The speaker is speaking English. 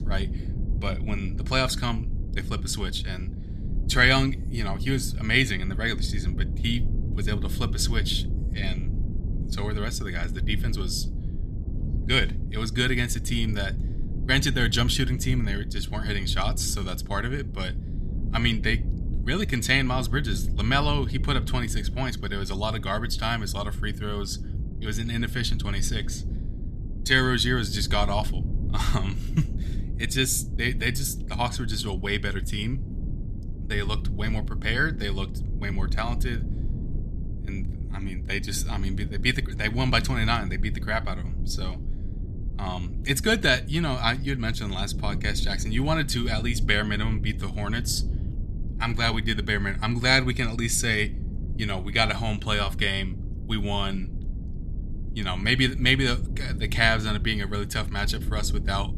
right? But when the playoffs come, they flip a switch. And Trey Young, you know, he was amazing in the regular season, but he was able to flip a switch. And so were the rest of the guys. The defense was good. It was good against a team that, granted, they're a jump shooting team and they just weren't hitting shots, so that's part of it. But I mean, they really contained Miles Bridges. Lamelo he put up twenty six points, but it was a lot of garbage time. It's a lot of free throws. It was an inefficient twenty six. Terry Rozier was just god awful. Um It just they they just the Hawks were just a way better team. They looked way more prepared. They looked way more talented. And I mean they just I mean they beat the they won by twenty nine. They beat the crap out of them. So um, it's good that you know I you had mentioned in the last podcast Jackson you wanted to at least bare minimum beat the Hornets. I'm glad we did the bare minimum. I'm glad we can at least say you know we got a home playoff game. We won. You know, maybe maybe the the Cavs end up being a really tough matchup for us without